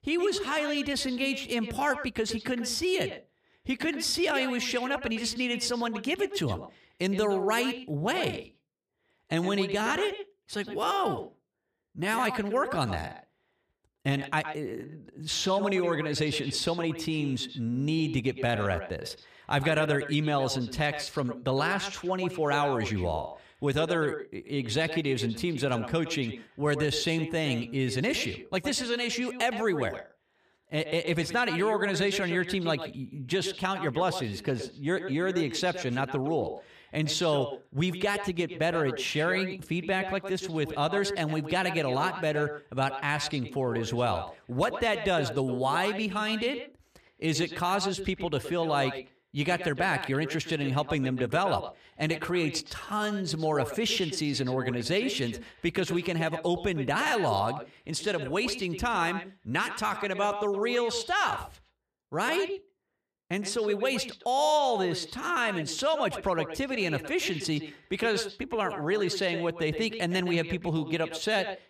He was highly disengaged in part because he couldn't see it. He couldn't see how he was showing up, and he just needed someone to give it to him in the right way. And when he got it, he's like, whoa now i can work on that and i so many organizations so many teams need to get better at this i've got other emails and texts from the last 24 hours you all with other executives and teams that i'm coaching where this same thing is an issue like this is an issue everywhere if it's not at your organization or on your team, like just count your blessings because you're you're the exception, not the rule. And so we've got to get better at sharing feedback like this with others, and we've got to get a lot better about asking for it as well. What that does, the why behind it, is it causes people to feel like. You got their back. You're interested in helping them develop. And it creates tons more efficiencies in organizations because we can have open dialogue instead of wasting time not talking about the real stuff, right? And so we waste all this time and so much productivity and efficiency because people aren't really saying what they think. And then we have people who get upset